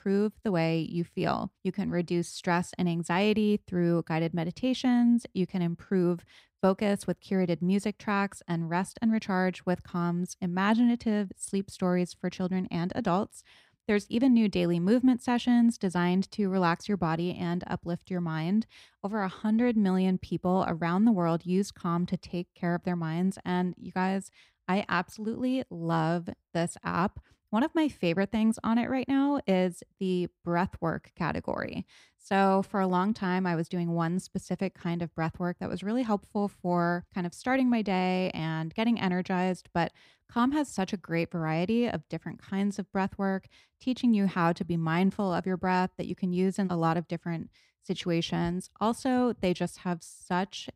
the way you feel. You can reduce stress and anxiety through guided meditations. You can improve focus with curated music tracks and rest and recharge with Calm's imaginative sleep stories for children and adults. There's even new daily movement sessions designed to relax your body and uplift your mind. Over a hundred million people around the world use Calm to take care of their minds. And you guys, I absolutely love this app. One of my favorite things on it right now is the breathwork category. So, for a long time, I was doing one specific kind of breath work that was really helpful for kind of starting my day and getting energized. But Calm has such a great variety of different kinds of breath work, teaching you how to be mindful of your breath that you can use in a lot of different situations. Also, they just have such